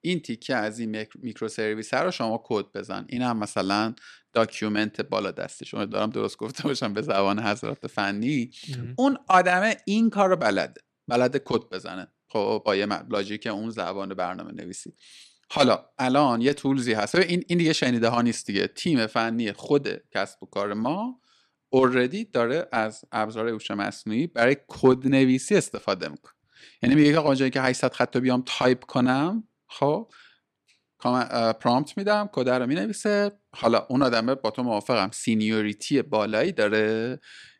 این تیکه از این میک... میکرو سرویس سر رو شما کد بزن این هم مثلا داکیومنت بالا دستی شما دارم درست گفته باشم به زبان حضرت فنی مم. اون آدمه این کار رو بلده بلده کد بزنه خب با یه اون زبان برنامه نویسی حالا الان یه تولزی هست این این دیگه شنیده ها نیست دیگه تیم فنی خود کسب و کار ما اوردی داره از ابزار هوش مصنوعی برای کد نویسی استفاده میکنه یعنی میگه که اونجایی که 800 خط بیام تایپ کنم خب پرامپت میدم کد رو مینویسه حالا اون آدمه با تو موافقم سینیوریتی بالایی داره